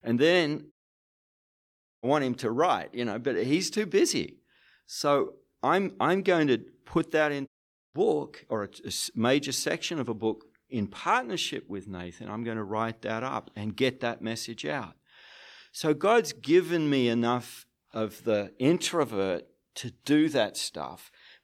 And then, I want him to write, you know, but he's too busy. So I'm, I'm going to put that into book or a, a major section of a book in partnership with Nathan. I'm going to write that up and get that message out. So God's given me enough of the introvert to do that stuff.